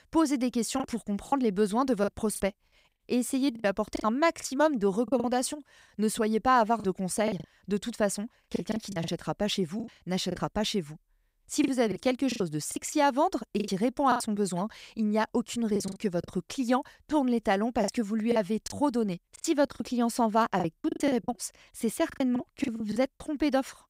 posez des questions pour comprendre les besoins de votre prospect. Et essayez de lui apporter un maximum de recommandations. Ne soyez pas avare de conseils. De toute façon, quelqu'un qui n'achètera pas chez vous n'achètera pas chez vous. Si vous avez quelque chose de sexy à vendre et qui répond à son besoin, il n'y a aucune raison que votre client tourne les talons parce que vous lui avez trop donné. Si votre client s'en va avec toutes ses réponses, c'est certainement que vous vous êtes trompé d'offres.